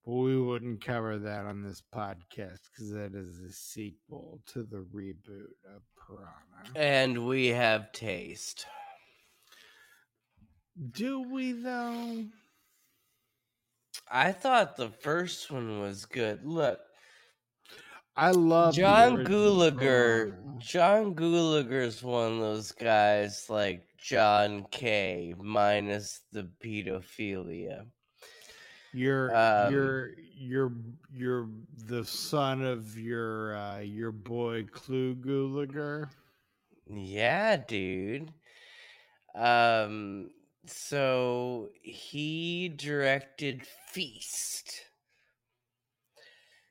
But we wouldn't cover that on this podcast because that is a sequel to the reboot of Piranha. And we have taste. Do we though? I thought the first one was good. Look, I love John Gulager. John Gulager's is one of those guys like John K. minus the pedophilia. You're um, you're you're you're the son of your uh, your boy Clue Gulager. Yeah, dude. Um so he directed Feast,